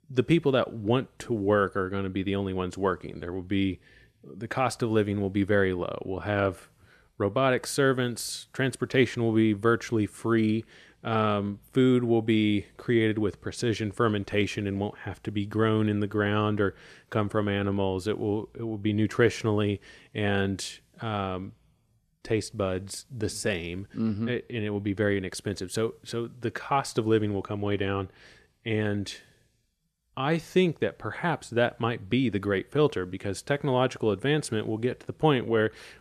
the people that want to work are going to be the only ones working. There will be the cost of living will be very low. We'll have robotic servants. Transportation will be virtually free. Um, food will be created with precision fermentation and won't have to be grown in the ground or come from animals. It will it will be nutritionally and um, Taste buds the same, mm-hmm. and it will be very inexpensive. So, so the cost of living will come way down, and I think that perhaps that might be the great filter because technological advancement will get to the point where